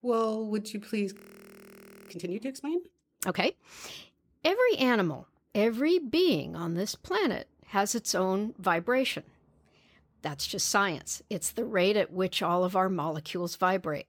Well, would you please continue to explain? Okay. Every animal, every being on this planet has its own vibration. That's just science, it's the rate at which all of our molecules